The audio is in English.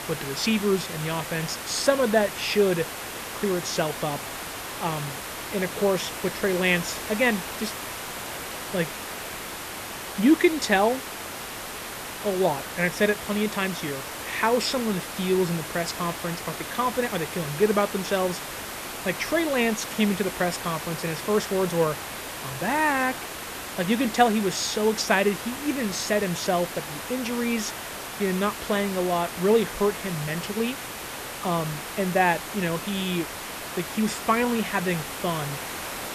with the receivers and the offense, some of that should clear itself up. Um and of course, with Trey Lance, again, just like you can tell. A lot, and I've said it plenty of times here, how someone feels in the press conference. Aren't they confident? Are they feeling good about themselves? Like Trey Lance came into the press conference and his first words were, I'm back. Like you can tell he was so excited. He even said himself that the injuries, you know, not playing a lot really hurt him mentally. Um, and that, you know, he like he was finally having fun